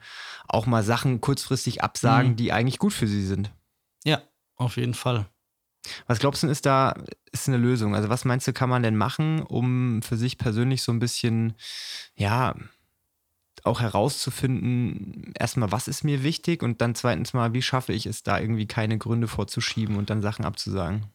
auch mal Sachen kurzfristig absagen mhm. die eigentlich gut für sie sind ja auf jeden Fall was glaubst du ist da ist eine Lösung also was meinst du kann man denn machen um für sich persönlich so ein bisschen ja auch herauszufinden erstmal was ist mir wichtig und dann zweitens mal wie schaffe ich es da irgendwie keine Gründe vorzuschieben und dann Sachen abzusagen